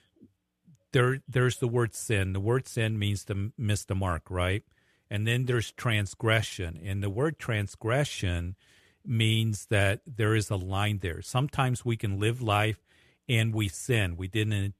There, there's the word sin. The word sin means to miss the mark, right? And then there's transgression. And the word transgression means that there is a line there. Sometimes we can live life and we sin. We didn't